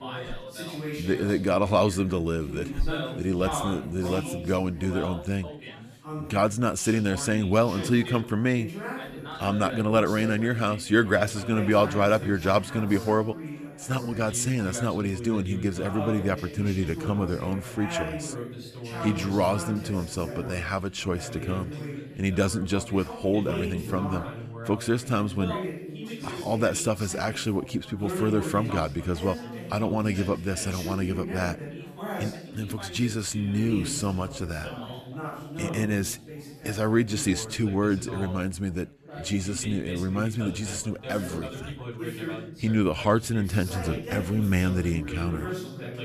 that God allows them to live, that that He lets them, that He lets them go and do their own thing. God's not sitting there saying, "Well, until you come from Me, I'm not going to let it rain on your house. Your grass is going to be all dried up. Your job's going to be horrible." It's not what God's saying. That's not what He's doing. He gives everybody the opportunity to come of their own free choice. He draws them to himself, but they have a choice to come. And he doesn't just withhold everything from them. Folks, there's times when all that stuff is actually what keeps people further from God because, well, I don't want to give up this. I don't want to give up that. And, and folks, Jesus knew so much of that. And, and as as I read just these two words, it reminds me that Jesus knew it reminds me that Jesus knew everything. He knew the hearts and intentions of every man that he encountered.